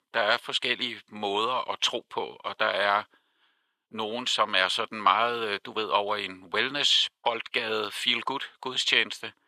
Der er forskellige måder at tro på, og der er nogen, som er sådan meget, øh, du ved, over i en wellness-boldgade, feel good, gudstjeneste.